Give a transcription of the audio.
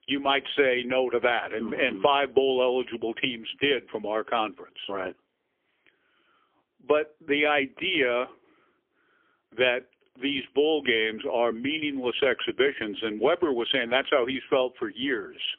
you might say no to that and mm-hmm. and five bowl eligible teams did from our conference right but the idea that these bowl games are meaningless exhibitions and weber was saying that's how he's felt for years